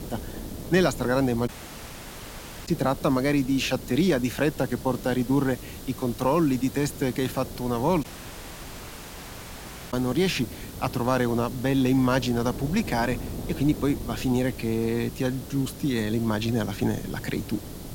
Nella stragrande maggioranza si tratta magari di sciatteria, di fretta che porta a ridurre i controlli, di test che hai fatto una volta, ma non riesci a trovare una bella immagine da pubblicare e quindi poi va a finire che ti aggiusti e l'immagine alla fine la crei tu.